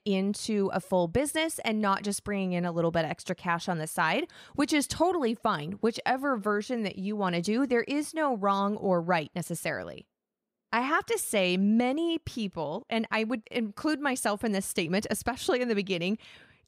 into a full business and not just bringing in a little bit of extra cash on the side, which is totally fine, whichever version that you want to do, there is no wrong or right necessarily. I have to say many people and I would include myself in this statement especially in the beginning